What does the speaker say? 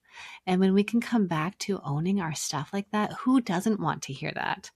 and when we can come back to owning our stuff like that who doesn't want to hear that